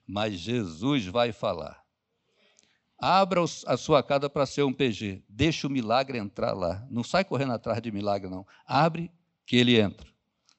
mas Jesus vai falar. Abra a sua casa para ser um PG, deixa o milagre entrar lá. Não sai correndo atrás de milagre, não. Abre que ele entra.